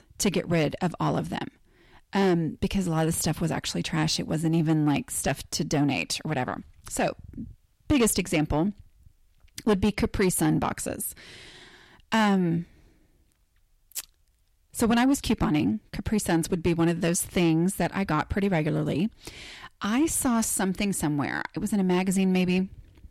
to get rid of all of them. Um, because a lot of the stuff was actually trash. It wasn't even like stuff to donate or whatever. So, biggest example would be Capri Sun boxes. Um, so, when I was couponing, Capri Suns would be one of those things that I got pretty regularly. I saw something somewhere. It was in a magazine, maybe.